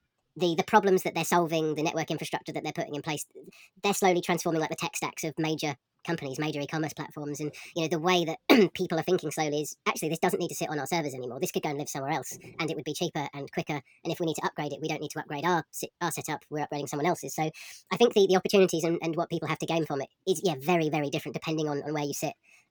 the the problems that they're solving the network infrastructure that they're putting in place they're slowly transforming like the tech stacks of major companies major e-commerce platforms and you know the way that people are thinking slowly is actually this doesn't need to sit on our servers anymore this could go and live somewhere else mm-hmm. and it would be cheaper and quicker and if we need to upgrade it we don't need to upgrade our our setup we're upgrading someone else's so i think the the opportunities and and what people have to gain from it is yeah, very, very different depending on on where you sit,